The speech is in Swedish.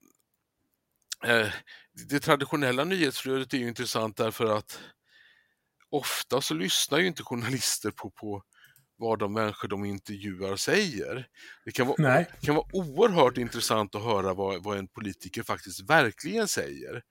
eh, det traditionella nyhetsflödet är ju intressant därför att ofta så lyssnar ju inte journalister på, på vad de människor de intervjuar säger. Det kan vara, kan vara oerhört intressant att höra vad, vad en politiker faktiskt verkligen säger.